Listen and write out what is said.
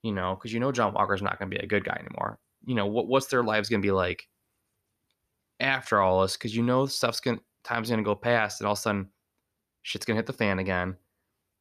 you know because you know john walker's not gonna be a good guy anymore you know what, what's their lives gonna be like after all this because you know stuff's gonna time's gonna go past and all of a sudden shit's gonna hit the fan again